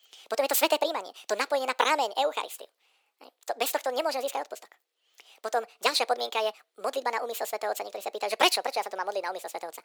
Potom je to sveté príjmanie, to napojenie na prámeň Eucharistiu. Bez tohto nemôžem získať odpustok. Potom ďalšia podmienka je modlitba na úmysel svetého oca. Niektorí sa pýtajú, že prečo, prečo ja sa tu mám modliť na úmysel svetého oca?